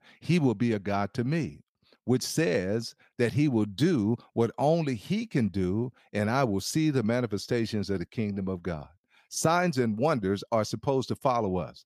He will be a God to me, which says that He will do what only He can do, and I will see the manifestations of the kingdom of God. Signs and wonders are supposed to follow us.